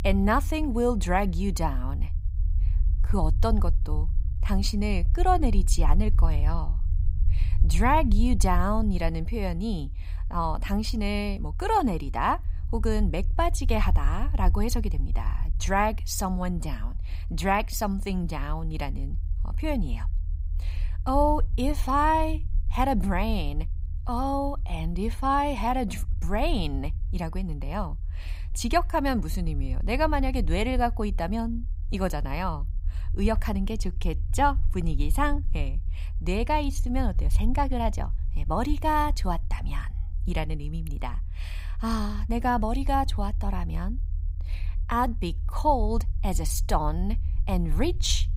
And nothing will drag you down. 그 어떤 것도 당신을 끌어내리지 않을 거예요. Drag you down이라는 표현이 어, 당신을 뭐 끌어내리다, 혹은 맥빠지게 하다라고 해석이 됩니다. Drag someone down, drag something down이라는 어, 표현이에요. Oh, if I had a brain. Oh, and if I had a brain. 이라고 했는데요. 직역하면 무슨 의미예요? 내가 만약에 뇌를 갖고 있다면 이거잖아요. 의역하는 게 좋겠죠? 분위기상. 네. 뇌가 있으면 어때요? 생각을 하죠. 네, 머리가 좋았다면 이라는 의미입니다. 아, 내가 머리가 좋았더라면. I'd be cold as a stone and rich